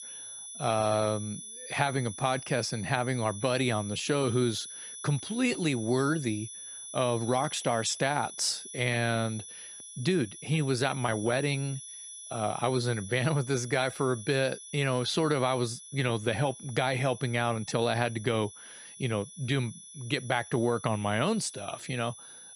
having a podcast and having our buddy on the show who's completely worthy of rock star stats. And dude, he was at my wedding. Uh, I was in a band with this guy for a bit, you know, sort of I was, you know, the help guy helping out until I had to go. You know do get back to work on my own stuff you know